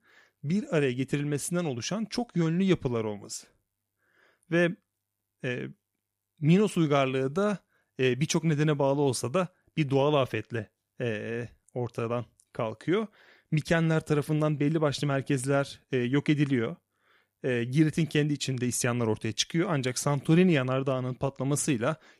bir araya getirilmesinden oluşan çok yönlü yapılar olması. Ve e, Minos uygarlığı da e, birçok nedene bağlı olsa da bir doğal afetle e, ortadan kalkıyor. Mikenler tarafından belli başlı merkezler e, yok ediliyor. E, Girit'in kendi içinde isyanlar ortaya çıkıyor. Ancak Santorini yanardağının patlamasıyla